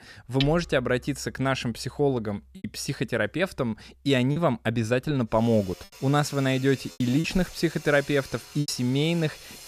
вы можете обратиться к нашим психологам и психотерапевтам, и они вам обязательно помогут. У нас вы найдете и личных психотерапевтов, и семейных,